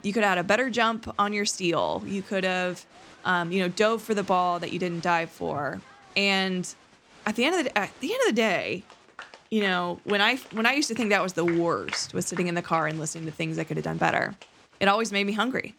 You could have had a better jump on your steal. You could have, um, you know, dove for the ball that you didn't dive for. And at the end of the day, at the end of the day, you know, when I, when I used to think that was the worst was sitting in the car and listening to things I could have done better, it always made me hungry